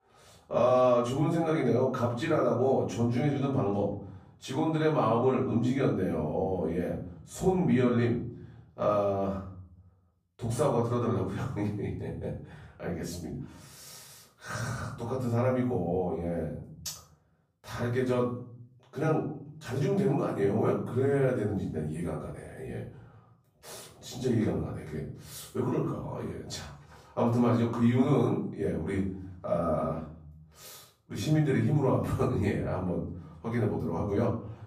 어, 좋은 생각이네요 갑질 안 하고 존중해 주는 방법 직원들의 마음을 움직였네요 예 손미열님 어, 독사고가 들어달라고요 예. 알겠습니다 하, 똑같은 사람이고 예다이게저 그냥 잘해주면 되는 거 아니에요? 왜 그래야 되는지 난 이해가 안 가네. 예, 진짜 이해가 안 가네. 그게 왜 그럴까? 예, 자, 아무튼 말이죠. 그 이유는 예, 우리 아, 우리 시민들의 힘으로 한번 예, 한번 확인해 보도록 하고요.